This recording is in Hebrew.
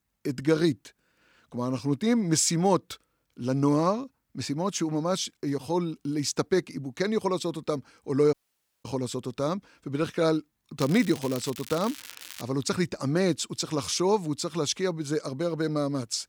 אתגרית. כלומר, אנחנו לוקחים משימות לנוער, משימות שהוא ממש יכול להסתפק אם הוא כן יכול לעשות אותן או לא יכול לעשות אותן, ובדרך כלל הוא תמיד יכול לעשות אותן, אבל הוא צריך להתאמץ, הוא צריך לחשוב, הוא צריך להשקיע בזה הרבה הרבה מאמץ.